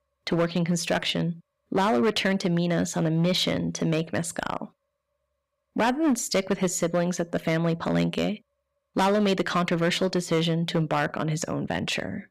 to working construction, Lalo returned to Minas on a mission to make mezcal. Rather than stick with his siblings at the family Palenque, Lalo made the controversial decision to embark on his own venture.